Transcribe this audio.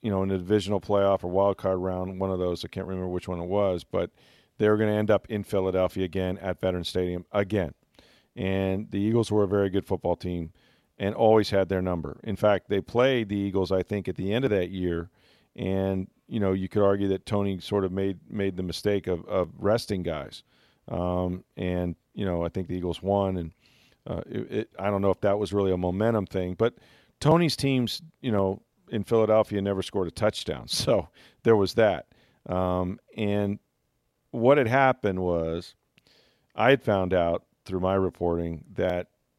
you know, in a divisional playoff or wild card round, one of those—I can't remember which one it was—but. They were going to end up in Philadelphia again at Veterans Stadium again, and the Eagles were a very good football team and always had their number. In fact, they played the Eagles, I think, at the end of that year, and you know you could argue that Tony sort of made made the mistake of of resting guys, um, and you know I think the Eagles won, and uh, it, it, I don't know if that was really a momentum thing, but Tony's teams, you know, in Philadelphia never scored a touchdown, so there was that, um, and what had happened was i had found out through my reporting that